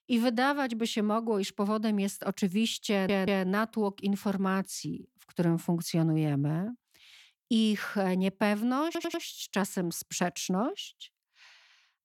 I wydawać by się mogło, iż powodem jest oczywiście natłok informacji, w którym funkcjonujemy, ich niepewność, czasem sprzeczność.